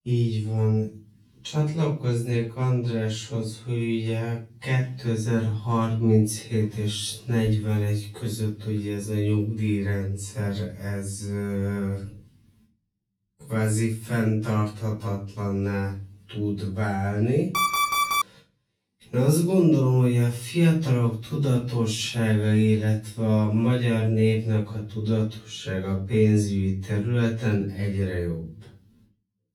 Így van. Csatlakoznék Andráshoz, hogy ugye 2037 és 41 között ugye ez a nyugdíjrendszer ez ö, kvázi fenntarthatatlanná tud válni. Én azt gondolom, hogy a fiatalok tudatossága, illetve a magyar népnek a tudatossága pénzügyi területen egyre jobb.